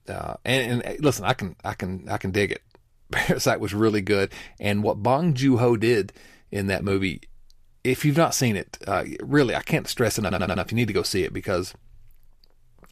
and, and listen, I can, I can, I can dig it. Parasite was really good, and what Bong Juho Ho did in that movie—if you've not seen it—really, uh, I can't stress enough, you need to go see it because